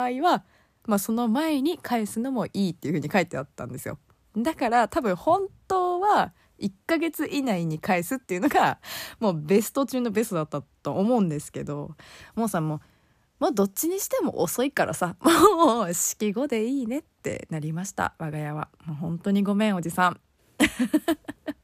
合はまあその前に返すのもいいっていうふうに書いてあったんですよだから多分本当は1ヶ月以内に返すっていうのがもうベスト中のベストだったと思うんですけどモーさんももうどっちにしても遅いからさもう式語でいいねってなりました我が家はもう本当にごめんおじさん